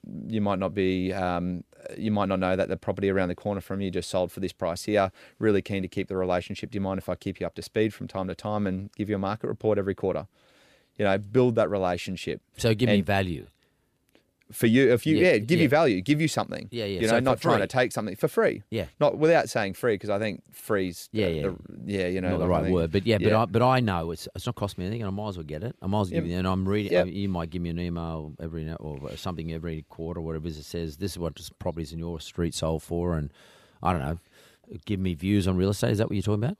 you might not be, um, you might not know that the property around the corner from you just sold for this price here. Really keen to keep the relationship. Do you mind if I keep you up to speed from time to time and give you a market report every quarter? You know, build that relationship. So give and- me value. For you, if you yeah, yeah give yeah. you value, give you something, yeah, yeah. you know, so not trying free. to take something for free, yeah, not without saying free because I think free's uh, yeah, yeah. The, yeah, you know, the right think. word, but yeah, yeah, but I but I know it's it's not cost me anything. and I might as well get it. I might as well yep. give you, the, and I'm reading. Yep. I mean, you might give me an email every now or something every quarter, whatever it is, it says this is what just properties in your street sold for, and I don't know. Give me views on real estate. Is that what you're talking about?